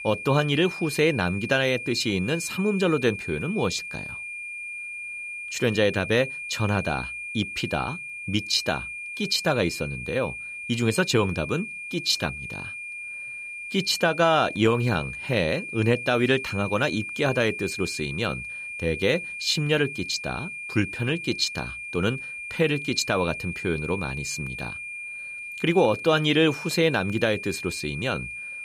어떠한 일을 후세에 남기다의 뜻이 있는 삼음절로 된 표현은 무엇일까요? 출연자의 답에 전하다, 입히다, 미치다, 끼치다가 있었는데요. 이 중에서 제 응답은 끼치다입니다. 끼치다가 영향, 해, 은혜 따위를 당하거나 입게 하다의 뜻으로 쓰이면 대개 심려를 끼치다, 불편을 끼치다 또는 패를 끼치다와 같은 표현으로 많이 씁니다. 그리고 어떠한 일을 후세에 남기다의 뜻으로 쓰이면